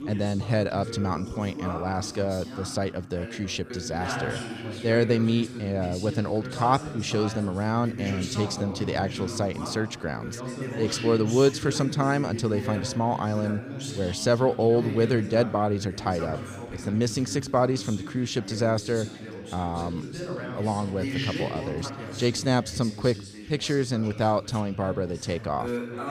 and then head up to Mountain Point in Alaska, the site of the cruise ship disaster. There, they meet uh, with an old cop who shows them around and takes them to the actual site and search grounds. They explore the woods for some time until they find a small island where several old, withered dead bodies are tied up. It's the missing six bodies from the cruise ship disaster, um, along with a couple others. Jake snaps some quick pictures and, without telling Barbara, they take off.